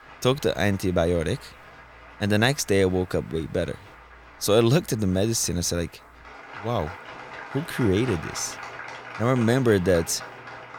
took the antibiotic, and the next day I woke up way better. So I looked at the medicine and I said, like, "Wow, who created this?" And I remember that